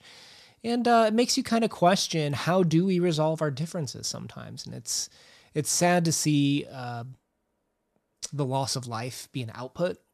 and uh, it makes you kind of question how do we resolve our differences sometimes and it's it's sad to see uh, the loss of life be an output